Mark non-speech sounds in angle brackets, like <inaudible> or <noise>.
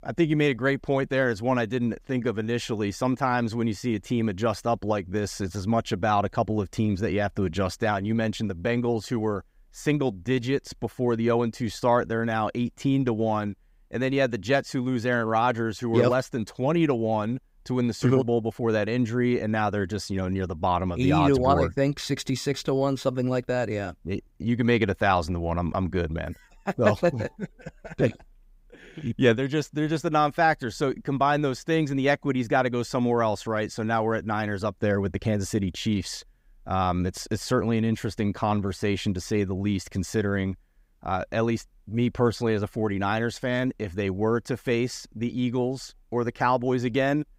I think you made a great point there. It's one I didn't think of initially. Sometimes when you see a team adjust up like this, it's as much about a couple of teams that you have to adjust down. You mentioned the Bengals who were single digits before the zero two start; they're now eighteen to one. And then you had the Jets who lose Aaron Rodgers, who were yep. less than twenty to one to win the Super Bowl before that injury, and now they're just you know near the bottom of the odds want I think sixty-six one, something like that. Yeah, you can make it thousand one. I'm, I'm good, man. So, <laughs> <laughs> yeah they're just they're just a the non-factor so combine those things and the equity's got to go somewhere else right so now we're at niners up there with the kansas city chiefs um, it's it's certainly an interesting conversation to say the least considering uh, at least me personally as a 49ers fan if they were to face the eagles or the cowboys again